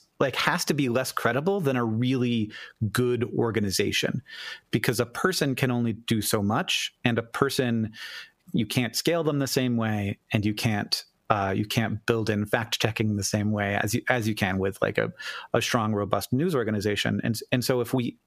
like has to be less credible than a really good organization because a person can only do so much, and a person, you can't scale them the same way, and you can't, uh, you can't build in fact checking the same way as you, as you can with like a, a strong, robust news organization. And, and so if we